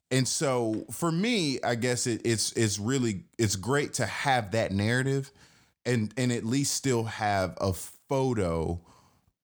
And so, for me, I guess it, it's it's really it's great to have that narrative, and and at least still have a photo